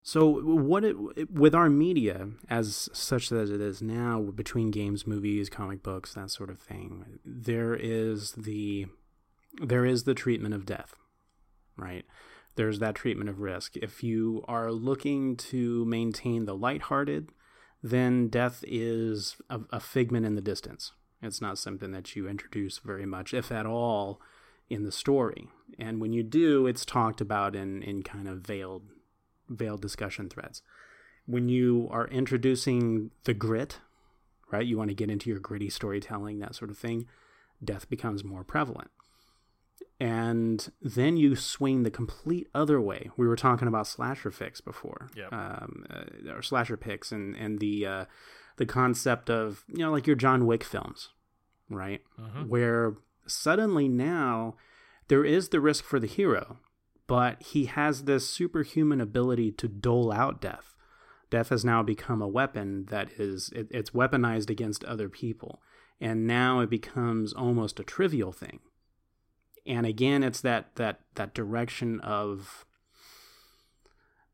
so what it with our media as such as it is now between games, movies, comic books, that sort of thing, there is the there is the treatment of death, right? There's that treatment of risk. If you are looking to maintain the lighthearted, then death is a, a figment in the distance. It's not something that you introduce very much, if at all. In the story, and when you do, it's talked about in, in kind of veiled, veiled discussion threads. When you are introducing the grit, right? You want to get into your gritty storytelling, that sort of thing. Death becomes more prevalent, and then you swing the complete other way. We were talking about slasher fix before, yep. um, or slasher picks, and and the uh, the concept of you know like your John Wick films, right? Mm-hmm. Where Suddenly now there is the risk for the hero but he has this superhuman ability to dole out death death has now become a weapon that is it, it's weaponized against other people and now it becomes almost a trivial thing and again it's that that that direction of